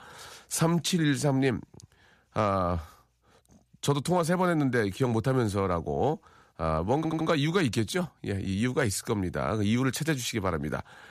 3713님 아, 저도 통화 세번 했는데 기억 못하면서 라고 아, 뭔가 이유가 있겠죠 예, 이유가 있을 겁니다 그 이유를 찾아주시기 바랍니다